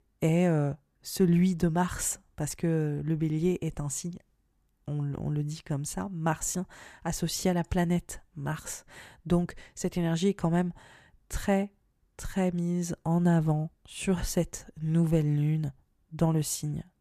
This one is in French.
est euh, celui de Mars, parce que le bélier est un signe, on, on le dit comme ça, martien, associé à la planète Mars. Donc, cette énergie est quand même très, très mise en avant sur cette nouvelle lune, dans le signe